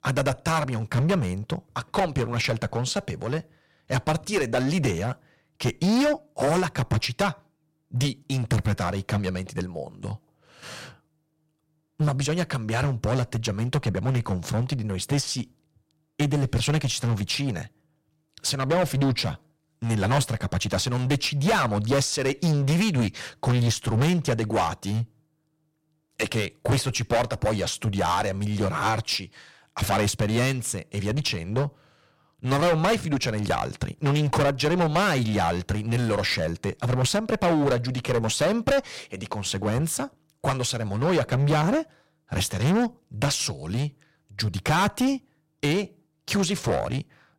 ad adattarmi a un cambiamento, a compiere una scelta consapevole e a partire dall'idea che io ho la capacità di interpretare i cambiamenti del mondo ma bisogna cambiare un po' l'atteggiamento che abbiamo nei confronti di noi stessi e delle persone che ci stanno vicine. Se non abbiamo fiducia nella nostra capacità, se non decidiamo di essere individui con gli strumenti adeguati e che questo ci porta poi a studiare, a migliorarci, a fare esperienze e via dicendo, non avremo mai fiducia negli altri, non incoraggeremo mai gli altri nelle loro scelte, avremo sempre paura, giudicheremo sempre e di conseguenza... Quando saremo noi a cambiare, resteremo da soli, giudicati e chiusi fuori